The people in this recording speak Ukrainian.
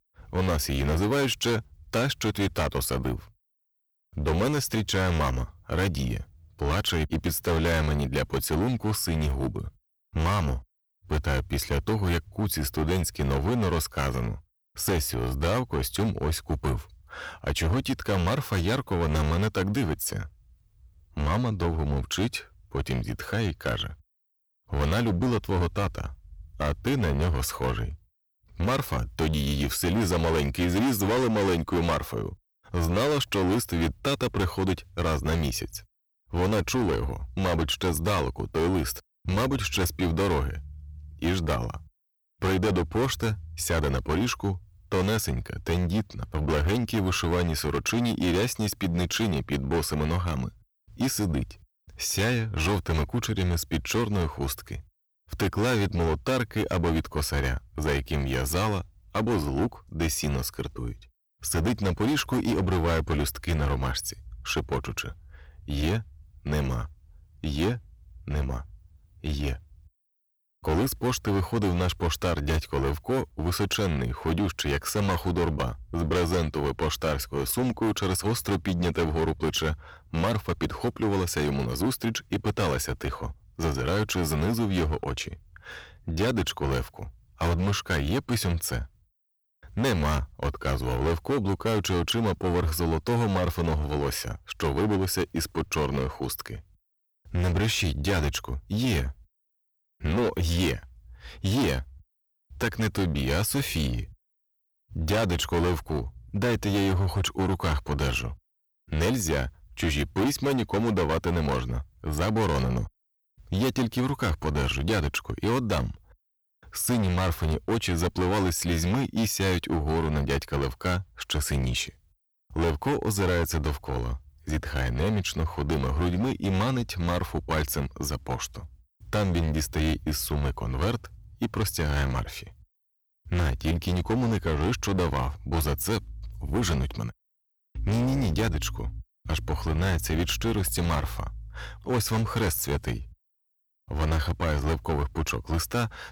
У нас її називають ще Та, що твій тато садив. До мене зустрічає мама, радіє, плаче і підставляє мені для поцілунку сині губи. Мамо. питаю після того, як куці студентські новини розказано. Сесію здав, костюм ось купив. А чого тітка Марфа Яркова на мене так дивиться? Мама довго мовчить, потім зітхає і каже Вона любила твого тата, а ти на нього схожий. Марфа, тоді її в селі за маленький зріз звали маленькою Марфою знала, що лист від тата приходить раз на місяць. Вона чула його, мабуть, ще здалеку той лист, мабуть, ще з півдороги, і ждала прийде до пошти, сяде на поріжку. Тонесенька, тендітна, в благенькій вишиваній сорочині і рясній спідничині під босими ногами, і сидить, сяє жовтими кучерями з-під чорної хустки, втекла від молотарки або від косаря, за яким в'язала або з лук, де сіно скритують. Сидить на поріжку і обриває полюстки на ромашці, шипочучи Є, нема, є нема, є. Коли з пошти виходив наш поштар дядько Левко, височенний, ходючий, як сама худорба, з брезентовою поштарською сумкою через гостро підняте вгору плече, марфа підхоплювалася йому назустріч і питалася тихо, зазираючи знизу в його очі. Дядечко Левко, а от мишка є письом це? Нема, отказував Левко, блукаючи очима поверх золотого марфаного волосся, що вибилося із чорної хустки. Не брешіть, дядечко, є. Ну, є, є, так не тобі, а Софії. Дядечко Левку, дайте я його хоч у руках подержу. Нельзя чужі письма нікому давати не можна. Заборонено. Я тільки в руках подержу, дядечко, і отдам. Сині марфані очі запливали слізьми і сяють угору на дядька Левка, що синіші. Левко озирається довкола, зітхає немічно, ходими грудьми і манить Марфу пальцем за пошту. Там він дістає із суми конверт і простягає марфі. На, тільки нікому не кажи, що давав, бо за це виженуть мене. Ні ні ні, дядечку, аж похлинається від щирості марфа. Ось вам хрест святий. Вона хапає з левкових пучок листа,